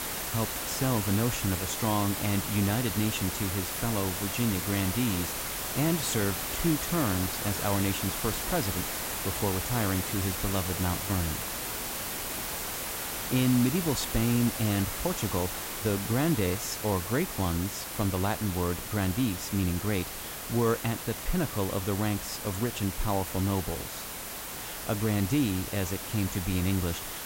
helped sell the notion of a strong and united nation to his fellow Virginia grandees, and served two terms as our nation's first president before retiring to his beloved Mount Vernon. In mediaeval Spain and Portugal, the grandes or great ones, from the Latin word grandis meaning great, were at the pinnacle of the ranks of rich and powerful nobles. A grandee, as it came to be in English,